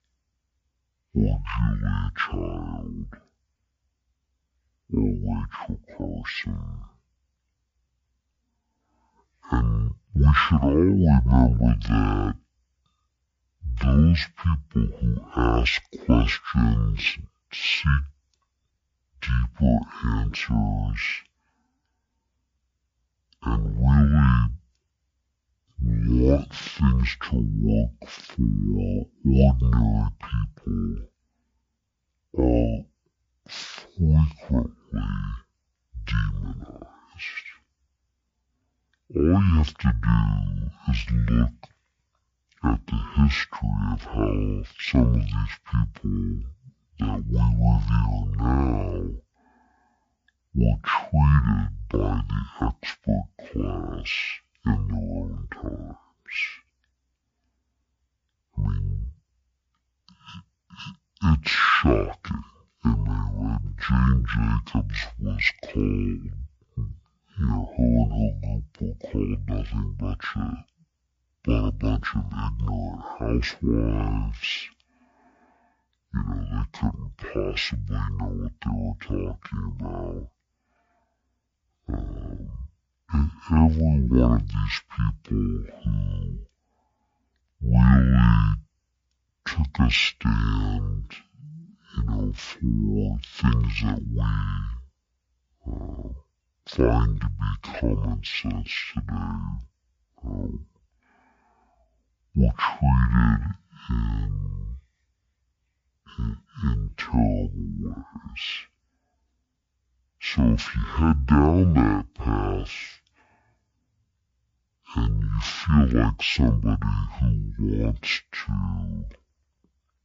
or Julia Child or Rachel Carson. And we should all remember that those people who ask questions, seek deeper answers, and really want things to work for ordinary people are frequently demonized. All you have to do is look at the history of how some of these people that we revere now were treated by the expert class in their own times. I mean, it's shocking in mean, many ways. Jane Jacobs was called, you know, her and her group were called nothing but a but a bunch of ignorant housewives. You know, they couldn't possibly know what they were talking about. Um, every one of these people who really took a stand, you know, for things that we uh, find to be common sense today, uh, were treated in, in in terrible ways. So if you head down that path. And you feel like somebody who wants to